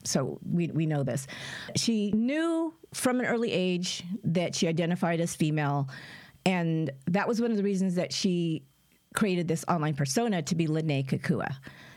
so we we know this. She knew from an early age that she identified as female, and that was one of the reasons that she created this online persona to be Linnea Kakua,